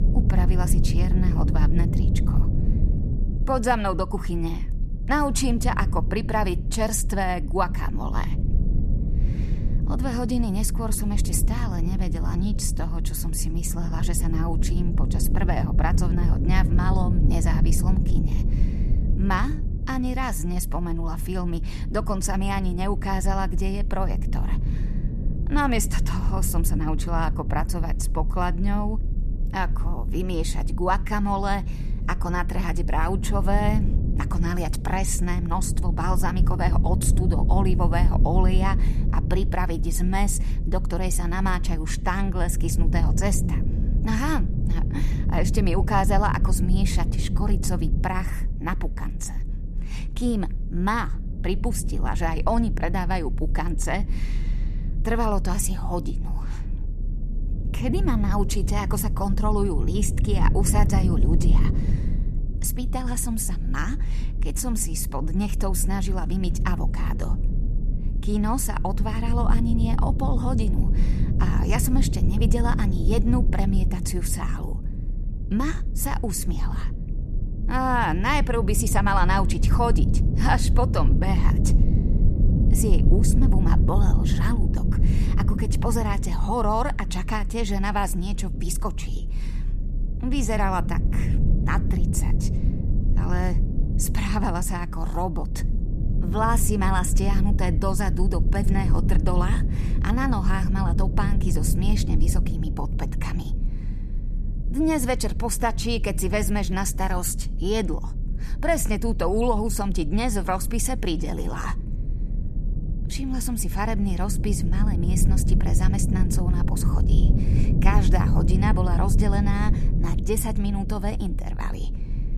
Upravila si čierne hodvábne tričko. Poď za mnou do kuchyne. Naučím ťa, ako pripraviť čerstvé guacamole. O dve hodiny neskôr som ešte stále nevedela nič z toho, čo som si myslela, že sa naučím počas prvého pracovného dňa v malom nezávislom kine. Ma ani raz nespomenula filmy, dokonca mi ani neukázala, kde je projektor. Namiesto toho som sa naučila, ako pracovať s pokladňou, ako vymiešať guacamole, ako natrhať braučové, ako naliať presné množstvo balzamikového octu do olivového oleja a pripraviť zmes, do ktorej sa namáčajú štangle z kysnutého cesta. Aha, a ešte mi ukázala, ako zmiešať škoricový prach na pukance. Kým ma pripustila, že aj oni predávajú pukance, trvalo to asi hodinu. Kedy ma naučíte, ako sa kontrolujú lístky a usádzajú ľudia? Spýtala som sa ma, keď som si spod nechtov snažila vymyť avokádo kino sa otváralo ani nie o pol hodinu a ja som ešte nevidela ani jednu premietaciu sálu. Ma sa usmiala. A najprv by si sa mala naučiť chodiť, až potom behať. Z jej úsmevu ma bolel žalúdok, ako keď pozeráte horor a čakáte, že na vás niečo vyskočí. Vyzerala tak na 30, ale správala sa ako robot Vlasy mala stiahnuté dozadu do pevného drdola a na nohách mala topánky so smiešne vysokými podpätkami. Dnes večer postačí, keď si vezmeš na starosť jedlo. Presne túto úlohu som ti dnes v rozpise pridelila. Všimla som si farebný rozpis v malej miestnosti pre zamestnancov na poschodí. Každá hodina bola rozdelená na 10-minútové intervaly.